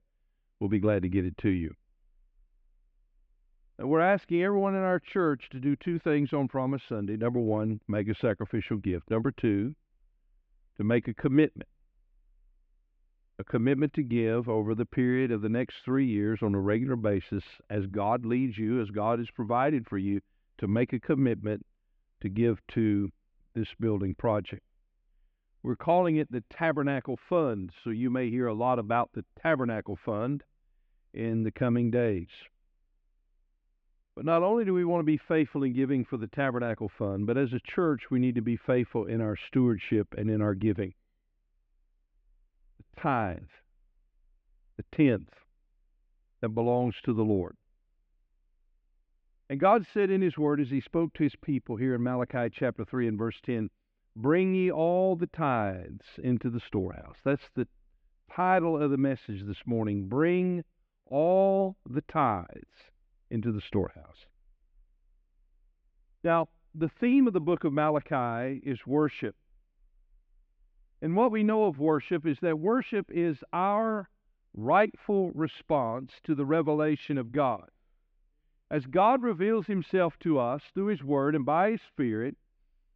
we'll be glad to get it to you. We're asking everyone in our church to do two things on Promise Sunday. Number one, make a sacrificial gift. Number two, to make a commitment. A commitment to give over the period of the next three years on a regular basis as God leads you, as God has provided for you to make a commitment to give to this building project. We're calling it the Tabernacle Fund, so you may hear a lot about the Tabernacle Fund in the coming days. But not only do we want to be faithful in giving for the Tabernacle Fund, but as a church, we need to be faithful in our stewardship and in our giving. The tithe, the tenth that belongs to the Lord. And God said in His word, as He spoke to His people here in Malachi chapter 3 and verse 10, Bring ye all the tithes into the storehouse. That's the title of the message this morning. Bring all the tithes into the storehouse. Now, the theme of the book of Malachi is worship. And what we know of worship is that worship is our rightful response to the revelation of God. As God reveals himself to us through his word and by his spirit,